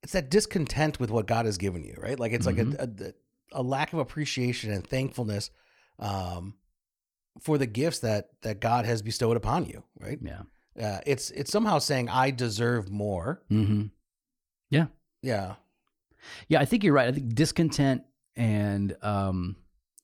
it's that discontent with what God has given you, right? Like it's mm-hmm. like a, a a lack of appreciation and thankfulness, um, for the gifts that that God has bestowed upon you, right? Yeah, uh, it's it's somehow saying I deserve more. Mm-hmm. Yeah, yeah, yeah. I think you're right. I think discontent. And um,